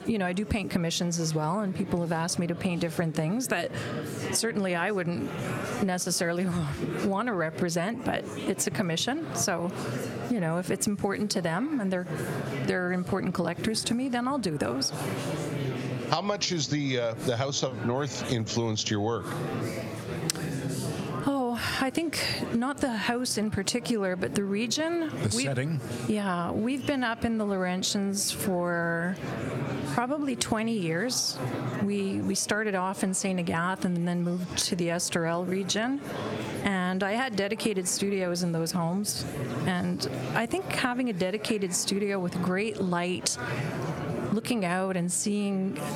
you know, I do paint commissions as well, and people have asked me to paint different things that certainly I wouldn't necessarily want to represent. But it's a commission, so you know, if it's important to them and they're they're important collectors to me, then I'll do those. How much has the uh, the house up north influenced your work? Oh, I think not the house in particular, but the region. The we, setting. Yeah, we've been up in the Laurentians for probably 20 years. We we started off in St. Agath and then moved to the Estrella region. And I had dedicated studios in those homes. And I think having a dedicated studio with great light, looking out and seeing